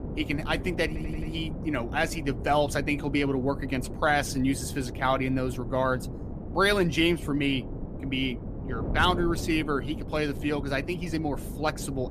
He can I think that he, you know, as he develops, I think he'll be able to work against press and use his physicality in those regards. Braylon James for me can be your boundary receiver he could play the field because i think he's a more flexible